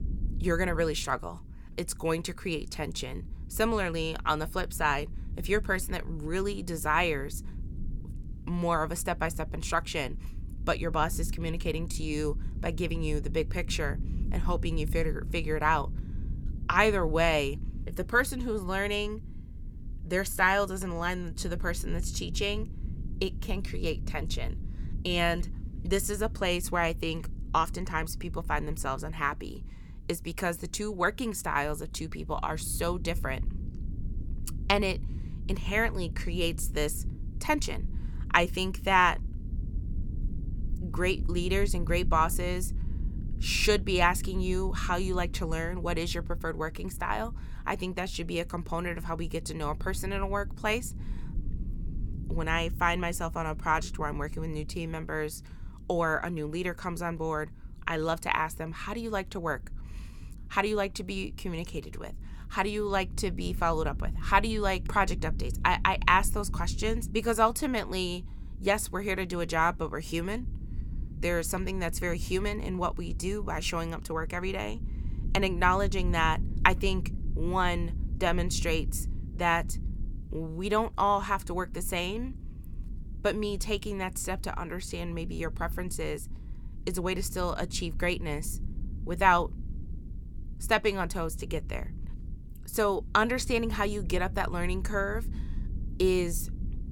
You're gonna really struggle. It's going to create tension. Similarly, on the flip side, if you're a person that really desires more of a step by step instruction, but your boss is communicating to you by giving you the big picture and hoping you figure, figure it out, either way, if the person who's learning their style doesn't align to the person that's teaching, it can create tension. And this is a place where I think oftentimes people find themselves unhappy. Is because the two working styles of two people are so different. And it inherently creates this tension. I think that great leaders and great bosses should be asking you how you like to learn, what is your preferred working style. I think that should be a component of how we get to know a person in a workplace. When I find myself on a project where I'm working with new team members or a new leader comes on board, I love to ask them, how do you like to work? How do you like to be communicated with? How do you like to be followed up with? How do you like project updates? I, I ask those questions because ultimately, yes, we're here to do a job, but we're human. There is something that's very human in what we do by showing up to work every day and acknowledging that. I think one demonstrates that we don't all have to work the same, but me taking that step to understand maybe your preferences is a way to still achieve greatness without. Stepping on toes to get there. So understanding how you get up that learning curve is